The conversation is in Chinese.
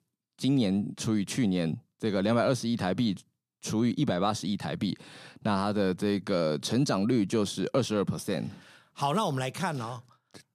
今年除以去年这个两百二十亿台币除以一百八十亿台币，那他的这个成长率就是二十二 percent。好，那我们来看哦